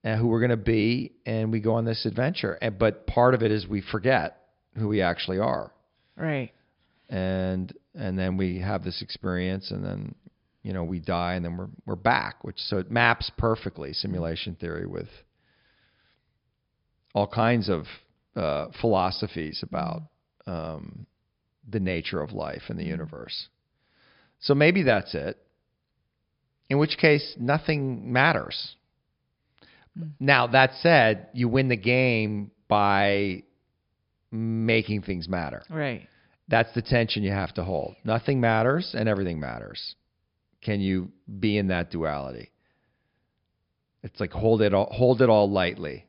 and who we're going to be, and we go on this adventure. And, but part of it is we forget who we actually are right and and then we have this experience, and then you know we die and then we we're, we're back, which so it maps perfectly simulation theory with all kinds of uh, philosophies about um, the nature of life and the universe. So maybe that's it, in which case, nothing matters. now that said, you win the game by making things matter, right. That's the tension you have to hold. Nothing matters and everything matters. Can you be in that duality? It's like hold it all, hold it all lightly.